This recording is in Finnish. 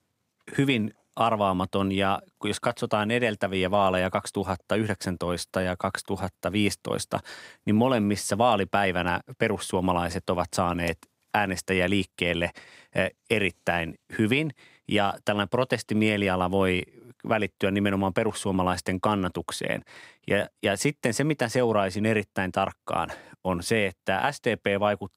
Hyvin arvaamaton! Ja jos katsotaan edeltäviä vaaleja 2019 ja 2015, niin molemmissa vaalipäivänä perussuomalaiset ovat saaneet äänestäjiä liikkeelle erittäin hyvin. Ja tällainen protestimieliala voi välittyä nimenomaan perussuomalaisten kannatukseen. Ja, ja sitten se, mitä seuraisin erittäin tarkkaan, on se, että – STP